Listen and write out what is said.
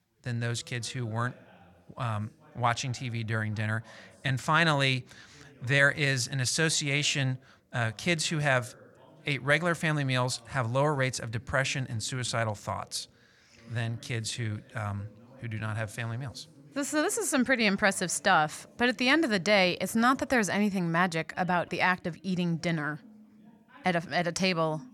than those kids who weren't um, watching TV during dinner and finally there is an association uh, kids who have, ate regular family meals, have lower rates of depression and suicidal thoughts than kids who um, who do not have family meals. So this is some pretty impressive stuff. But at the end of the day, it's not that there's anything magic about the act of eating dinner at a, at a table